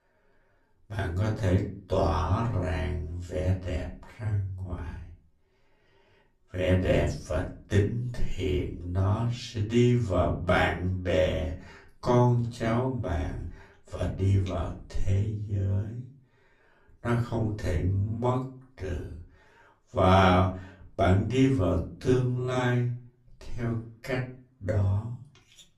bạn có thể tỏa rạng vẻ đẹp ra ngoài vẻ đẹp và tính thiện nó sẽ đi vào bạn bè, con cháu bạn và đi vào thế giới. Nó không thể mất được. Và bạn đi vào tương lai theo cách đó.